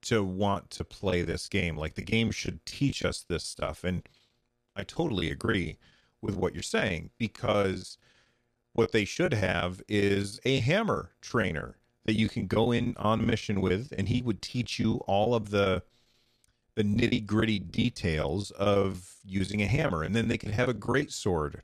to want to play this game like the game should teach us this stuff and I totally agree with what you're saying because what they should have is a hammer trainer that you can go in on a mission with and he would teach you all of the the nitty-gritty details of using a hammer and then they could have a great sword